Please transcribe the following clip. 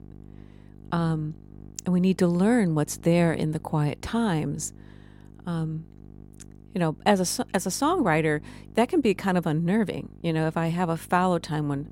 um, and we need to learn what's there in the quiet times. Um, you know as a as a songwriter, that can be kind of unnerving. you know, if I have a fallow time when